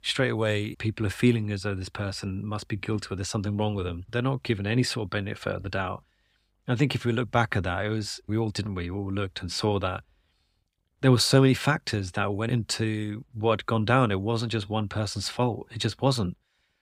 Straight away, people are feeling as though this person must be guilty or there's something wrong with them. They're not given any sort of benefit of the doubt. And I think if we look back at that, it was, we all didn't, we all looked and saw that there were so many factors that went into what had gone down it wasn't just one person's fault it just wasn't